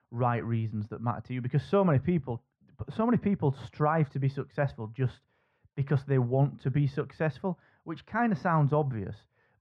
right reasons that matter to you because so many people so many people strive to be successful just because they want to be successful, which kind of sounds obvious.